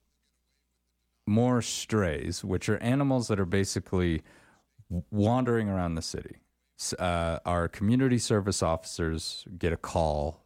more strays, which are animals that are basically wandering around the city? Uh, our community service officers get a call